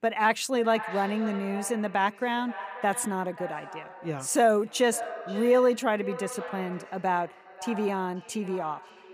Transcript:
but actually like running the news in the background, that's not a good idea. Yeah. So just really try to be disciplined about TV on, TV off